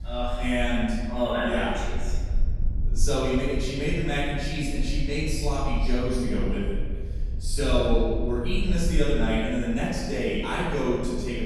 Ugh. And oh, that yeah. mac and cheese. So we made, she made the mac and cheese and she made Sloppy Joe's to go with it. So we're eating this the other night. And then the next day, I go to take a